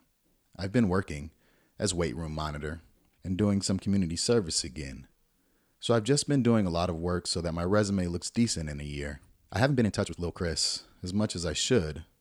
I've been working as weight room monitor and doing some community service again. So I've just been doing a lot of work so that my resume looks decent in a year. I haven't been in touch with Lil Chris as much as I should,